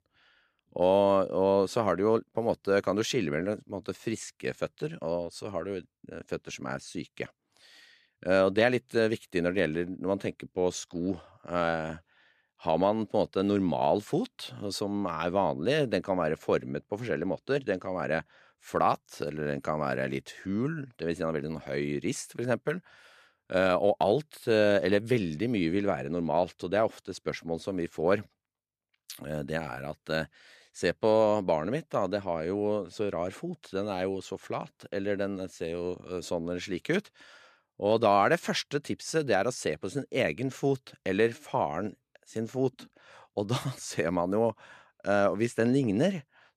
Og, og så har du jo på en måte, kan du skille mellom friske føtter, og så har du føtter som er syke. Og det er litt viktig når det gjelder når man tenker på sko. Eh, har man på en måte normal fot, som er vanlig? Den kan være formet på forskjellige måter. Den kan være flat, eller den kan være litt hul, dvs. Si en høy rist, f.eks. Og alt, eller veldig mye, vil være normalt. og Det er ofte spørsmål som vi får, det er at Se på barnet mitt, da, det har jo så rar fot. Den er jo så flat, eller den ser jo sånn eller slik ut. Og da er det første tipset, det er å se på sin egen fot, eller faren sin fot. Og da ser man jo Hvis den ligner,